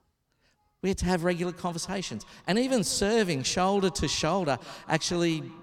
we had to have regular conversations and even serving shoulder to shoulder actually